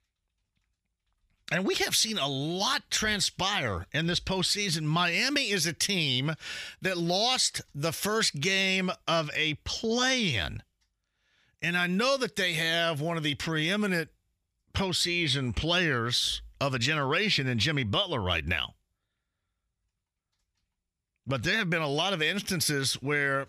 And we have seen a lot transpire in this postseason. Miami is a team that lost the first game of a play in. And I know that they have one of the preeminent postseason players of a generation in Jimmy Butler right now. But there have been a lot of instances where